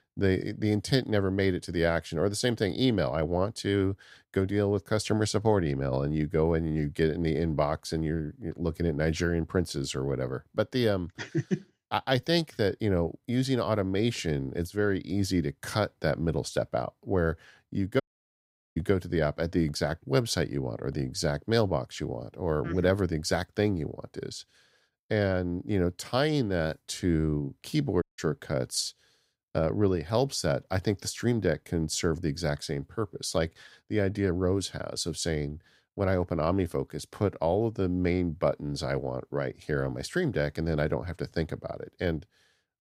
the intent never made it to the action, or the same thing, email. I want to go deal with customer support email, and you go and you get in the inbox, and you're looking at Nigerian princes or whatever, but the um. I think that you know using automation, it's very easy to cut that middle step out, where you go you go to the app at the exact website you want or the exact mailbox you want, or whatever the exact thing you want is. And you know tying that to keyboard shortcuts uh, really helps that. I think the stream deck can serve the exact same purpose. like the idea Rose has of saying, when I open OmniFocus, put all of the main buttons I want right here on my Stream Deck, and then I don't have to think about it. And